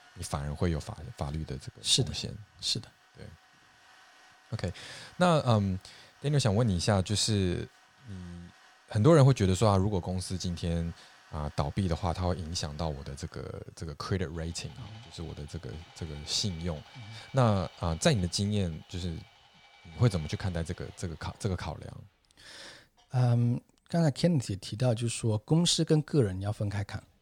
你反而会有法法律的这个风险。是的。是的对，OK，那嗯、um,，Daniel 想问你一下，就是你很多人会觉得说啊，如果公司今天啊、呃、倒闭的话，它会影响到我的这个这个 credit rating 啊、嗯，就是我的这个这个信用。嗯、那啊、呃，在你的经验，就是你会怎么去看待这个这个考这个考量？嗯，刚才 Kenneth 也提到，就是说公司跟个人你要分开看